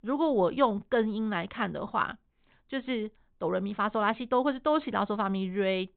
如果我用根音来看的话，就是哆瑞咪发嗦拉西哆，或者是哆西哆嗦发咪瑞